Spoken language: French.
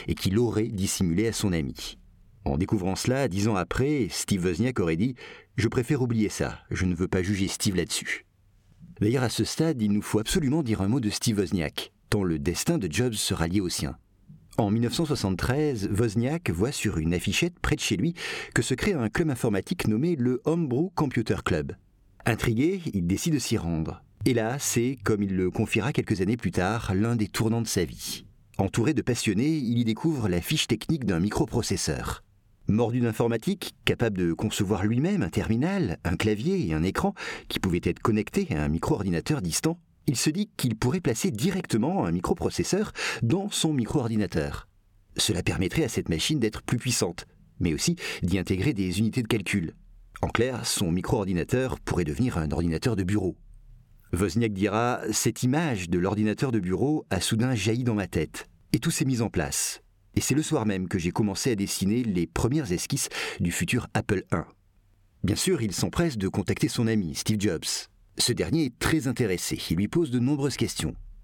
et qu'il aurait dissimulé à son ami. En découvrant cela, 10 ans après, Steve Wozniak aurait dit ⁇ Je préfère oublier ça, je ne veux pas juger Steve là-dessus. ⁇ D'ailleurs, à ce stade, il nous faut absolument dire un mot de Steve Wozniak, tant le destin de Jobs sera lié au sien. En 1973, Wozniak voit sur une affichette près de chez lui que se crée un club informatique nommé le Homebrew Computer Club. Intrigué, il décide de s'y rendre. Et là, c'est, comme il le confiera quelques années plus tard, l'un des tournants de sa vie. Entouré de passionnés, il y découvre la fiche technique d'un microprocesseur. Mordu d'informatique, capable de concevoir lui-même un terminal, un clavier et un écran qui pouvaient être connectés à un micro-ordinateur distant, il se dit qu'il pourrait placer directement un microprocesseur dans son micro-ordinateur. Cela permettrait à cette machine d'être plus puissante, mais aussi d'y intégrer des unités de calcul. En clair, son micro-ordinateur pourrait devenir un ordinateur de bureau. Wozniak dira Cette image de l'ordinateur de bureau a soudain jailli dans ma tête, et tout s'est mis en place. Et c'est le soir même que j'ai commencé à dessiner les premières esquisses du futur Apple I. Bien sûr, il s'empresse de contacter son ami, Steve Jobs. Ce dernier est très intéressé. Il lui pose de nombreuses questions.